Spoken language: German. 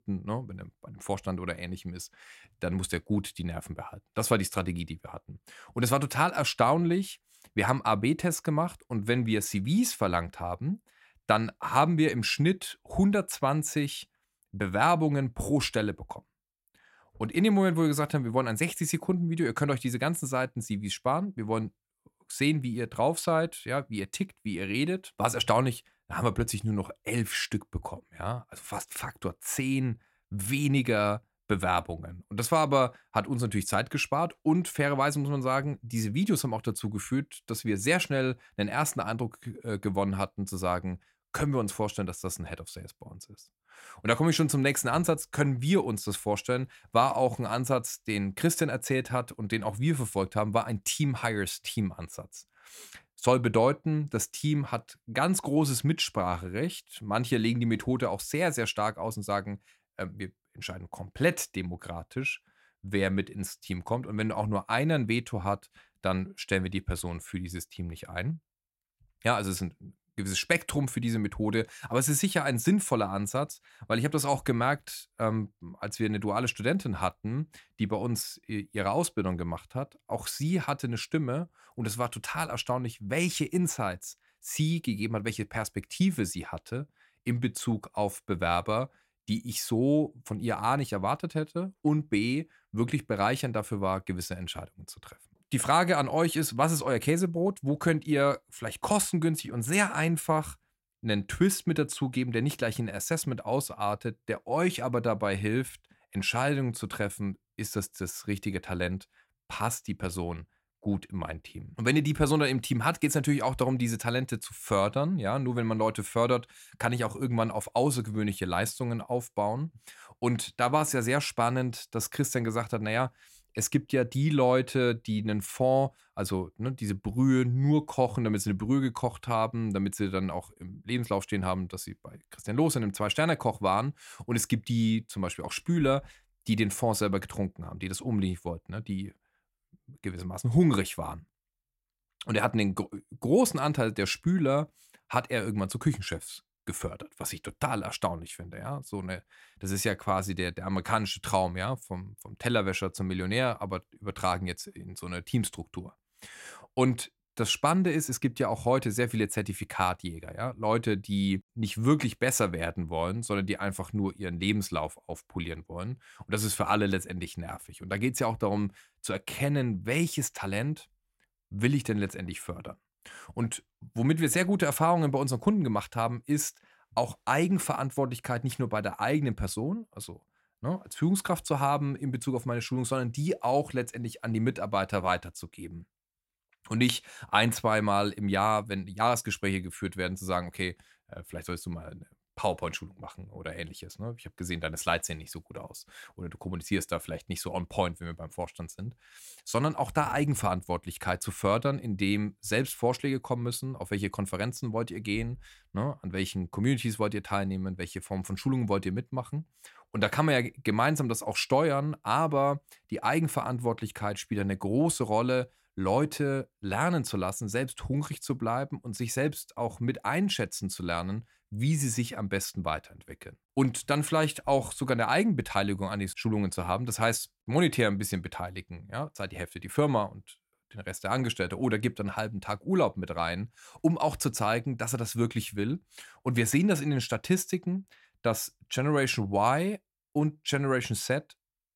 ne, wenn er bei dem Vorstand oder ähnlichem ist, dann muss der gut die Nerven behalten. Das war die Strategie, die wir hatten. Und es war total erstaunlich. Wir haben AB-Tests gemacht und wenn wir CVs verlangt haben, dann haben wir im Schnitt 120 Bewerbungen pro Stelle bekommen. Und in dem Moment, wo wir gesagt haben, wir wollen ein 60 Sekunden Video, ihr könnt euch diese ganzen Seiten sie wie sparen, wir wollen sehen, wie ihr drauf seid, ja, wie ihr tickt, wie ihr redet, war es erstaunlich, da haben wir plötzlich nur noch elf Stück bekommen, ja, also fast Faktor zehn weniger Bewerbungen. Und das war aber hat uns natürlich Zeit gespart und fairerweise muss man sagen, diese Videos haben auch dazu geführt, dass wir sehr schnell einen ersten Eindruck äh, gewonnen hatten zu sagen, können wir uns vorstellen, dass das ein Head of Sales bei uns ist. Und da komme ich schon zum nächsten Ansatz, können wir uns das vorstellen, war auch ein Ansatz, den Christian erzählt hat und den auch wir verfolgt haben, war ein Team hires Team Ansatz. Soll bedeuten, das Team hat ganz großes Mitspracherecht. Manche legen die Methode auch sehr sehr stark aus und sagen, äh, wir entscheiden komplett demokratisch, wer mit ins Team kommt und wenn auch nur einer ein Veto hat, dann stellen wir die Person für dieses Team nicht ein. Ja, also es sind gewisses Spektrum für diese Methode, aber es ist sicher ein sinnvoller Ansatz, weil ich habe das auch gemerkt, ähm, als wir eine duale Studentin hatten, die bei uns ihre Ausbildung gemacht hat, auch sie hatte eine Stimme und es war total erstaunlich, welche Insights sie gegeben hat, welche Perspektive sie hatte in Bezug auf Bewerber, die ich so von ihr A nicht erwartet hätte und B wirklich bereichernd dafür war, gewisse Entscheidungen zu treffen. Die Frage an euch ist, was ist euer Käsebrot? Wo könnt ihr vielleicht kostengünstig und sehr einfach einen Twist mit dazu geben, der nicht gleich ein Assessment ausartet, der euch aber dabei hilft, Entscheidungen zu treffen, ist das das richtige Talent, passt die Person gut in mein Team? Und wenn ihr die Person dann im Team habt, geht es natürlich auch darum, diese Talente zu fördern. Ja, nur wenn man Leute fördert, kann ich auch irgendwann auf außergewöhnliche Leistungen aufbauen. Und da war es ja sehr spannend, dass Christian gesagt hat, naja, es gibt ja die Leute, die einen Fonds, also ne, diese Brühe nur kochen, damit sie eine Brühe gekocht haben, damit sie dann auch im Lebenslauf stehen haben, dass sie bei Christian los in einem Zwei-Sterne-Koch waren. Und es gibt die zum Beispiel auch Spüler, die den Fonds selber getrunken haben, die das umliegen wollten, ne, die gewissermaßen hungrig waren. Und er hat einen gro- großen Anteil der Spüler, hat er irgendwann zu Küchenchefs. Gefördert, was ich total erstaunlich finde. Ja? So eine, das ist ja quasi der, der amerikanische Traum, ja, vom, vom Tellerwäscher zum Millionär, aber übertragen jetzt in so eine Teamstruktur. Und das Spannende ist, es gibt ja auch heute sehr viele Zertifikatjäger, ja. Leute, die nicht wirklich besser werden wollen, sondern die einfach nur ihren Lebenslauf aufpolieren wollen. Und das ist für alle letztendlich nervig. Und da geht es ja auch darum, zu erkennen, welches Talent will ich denn letztendlich fördern. Und womit wir sehr gute Erfahrungen bei unseren Kunden gemacht haben, ist auch Eigenverantwortlichkeit nicht nur bei der eigenen Person, also ne, als Führungskraft zu haben in Bezug auf meine Schulung, sondern die auch letztendlich an die Mitarbeiter weiterzugeben. Und nicht ein, zweimal im Jahr, wenn Jahresgespräche geführt werden, zu sagen, okay, vielleicht sollst du mal eine... PowerPoint-Schulung machen oder ähnliches. Ne? Ich habe gesehen, deine Slides sehen nicht so gut aus oder du kommunizierst da vielleicht nicht so on-point, wie wir beim Vorstand sind, sondern auch da Eigenverantwortlichkeit zu fördern, indem selbst Vorschläge kommen müssen, auf welche Konferenzen wollt ihr gehen, ne? an welchen Communities wollt ihr teilnehmen, welche Form von Schulungen wollt ihr mitmachen. Und da kann man ja gemeinsam das auch steuern, aber die Eigenverantwortlichkeit spielt eine große Rolle. Leute lernen zu lassen, selbst hungrig zu bleiben und sich selbst auch mit einschätzen zu lernen, wie sie sich am besten weiterentwickeln. Und dann vielleicht auch sogar eine Eigenbeteiligung an die Schulungen zu haben. Das heißt, monetär ein bisschen beteiligen, ja, sei die Hälfte die Firma und den Rest der Angestellte oder gibt einen halben Tag Urlaub mit rein, um auch zu zeigen, dass er das wirklich will. Und wir sehen das in den Statistiken, dass Generation Y und Generation Z